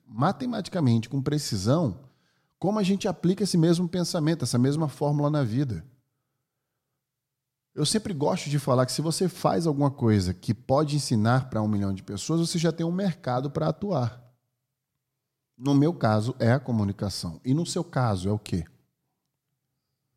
matematicamente, com precisão, como a gente aplica esse mesmo pensamento, essa mesma fórmula na vida. Eu sempre gosto de falar que se você faz alguma coisa que pode ensinar para um milhão de pessoas, você já tem um mercado para atuar. No meu caso é a comunicação. E no seu caso é o quê?